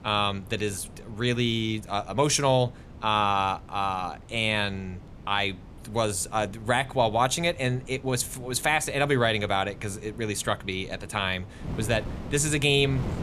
um, that is really, uh, emotional, uh, uh, and I was a wreck while watching it and it was, it was fast and I'll be writing about it cause it really struck me at the time was that this is a game